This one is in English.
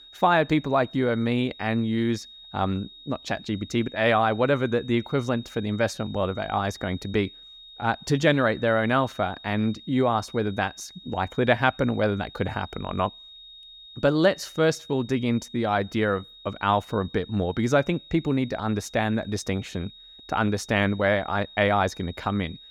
fire people like you and me and use um, not chat GBT, but AI, whatever the, the equivalent for the investment world of AI is going to be, uh, to generate their own alpha. And you asked whether that's likely to happen or whether that could happen or not. But let's first of all dig into the idea of, of alpha a bit more, because I think people need to understand that distinction to understand where AI is going to come in.